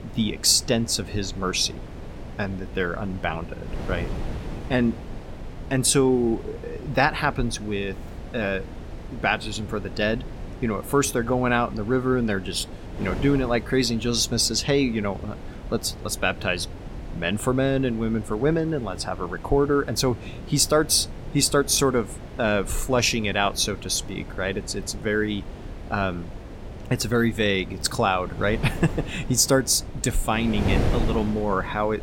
the extents of His mercy and that they're unbounded right and and so that happens with uh, baptism for the dead you know at first they're going out in the river and they're just you know doing it like crazy and joseph smith says hey you know let's let's baptize men for men and women for women and let's have a recorder and so he starts he starts sort of uh fleshing it out so to speak right it's it's very um it's very vague. It's cloud, right? he starts defining it a little more how it